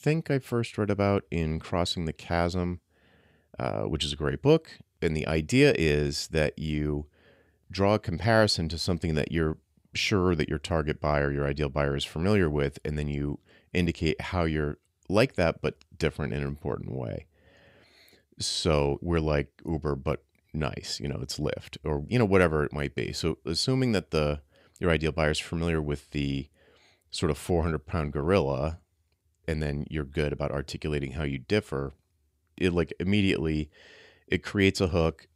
i first read about in crossing the chasm uh, which is a great book and the idea is that you draw a comparison to something that you're sure that your target buyer your ideal buyer is familiar with and then you indicate how you're like that but different in an important way so we're like uber but nice you know it's lyft or you know whatever it might be so assuming that the your ideal buyer is familiar with the sort of 400 pound gorilla and then you're good about articulating how you differ it like immediately it creates a hook